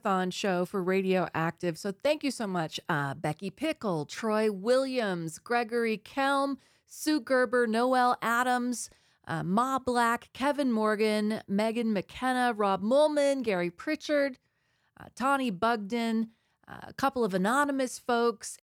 show for Radioactive. So thank you so much, uh, Becky Pickle, Troy Williams, Gregory Kelm. Sue Gerber, Noel Adams, uh, Ma Black, Kevin Morgan, Megan McKenna, Rob Mullman, Gary Pritchard, uh, Tawny Bugden, uh, a couple of anonymous folks.